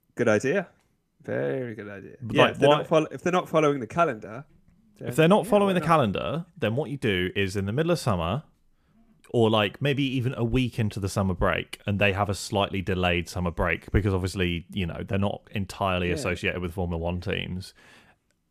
Good idea very good idea but yeah, like, if, they're what, not follow, if they're not following the calendar then, if they're not following yeah, they're the not. calendar then what you do is in the middle of summer or like maybe even a week into the summer break and they have a slightly delayed summer break because obviously you know they're not entirely yeah. associated with formula one teams